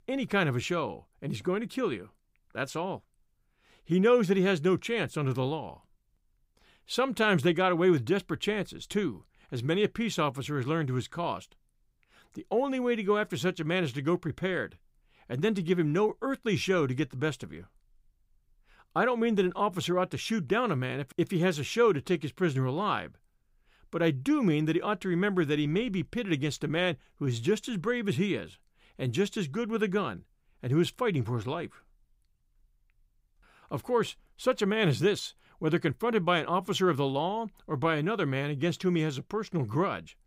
any kind of a show, and he's going to kill you. That's all. He knows that he has no chance under the law. Sometimes they got away with desperate chances, too, as many a peace officer has learned to his cost. The only way to go after such a man is to go prepared, and then to give him no earthly show to get the best of you. I don't mean that an officer ought to shoot down a man if he has a show to take his prisoner alive, but I do mean that he ought to remember that he may be pitted against a man who is just as brave as he is, and just as good with a gun, and who is fighting for his life. Of course, such a man as this, whether confronted by an officer of the law or by another man against whom he has a personal grudge,